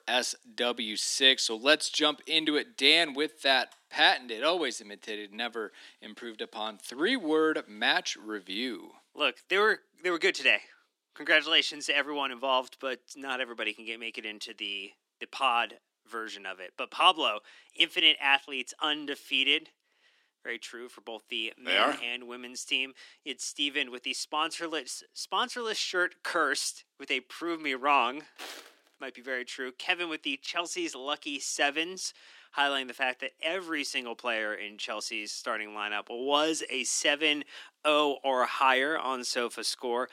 SW six. So let's jump into it, Dan. With that patented, always imitated, never improved upon three word match review. Look, they were they were good today. Congratulations to everyone involved, but not everybody can get make it into the the pod version of it. But Pablo, infinite athletes, undefeated very true for both the men and women's team it's steven with the sponsorless sponsorless shirt cursed with a prove me wrong might be very true kevin with the chelsea's lucky sevens highlighting the fact that every single player in chelsea's starting lineup was a 7-0 or higher on sofa score